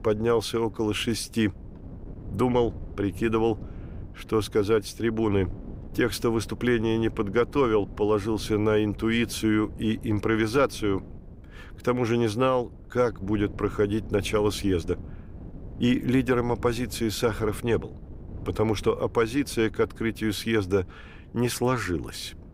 поднялся около шести. Думал, прикидывал, что сказать с трибуны. Текста выступления не подготовил, положился на интуицию и импровизацию. К тому же не знал, как будет проходить начало съезда. И лидером оппозиции Сахаров не был, потому что оппозиция к открытию съезда не сложилась.